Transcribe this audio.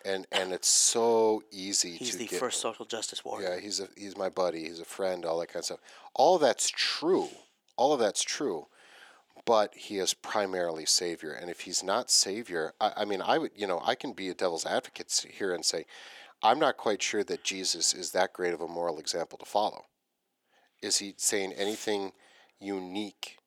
and and it's so easy. he's to He's the get... first social justice warrior. Yeah, he's a, he's my buddy. He's a friend. All that kind of stuff. All of that's true. All of that's true, but he is primarily savior. And if he's not savior, I, I mean, I would you know, I can be a devil's advocate here and say, I'm not quite sure that Jesus is that great of a moral example to follow. Is he saying anything unique